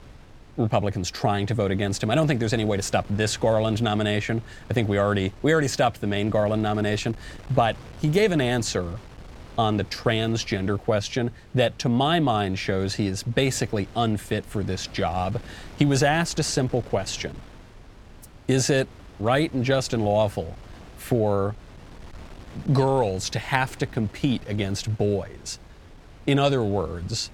Republicans trying to vote against him. I don't think there's any way to stop this Garland nomination. I think we already we already stopped the main Garland nomination. But he gave an answer on the transgender question that, to my mind, shows he is basically unfit for this job. He was asked a simple question: Is it right and just and lawful for Girls to have to compete against boys, in other words,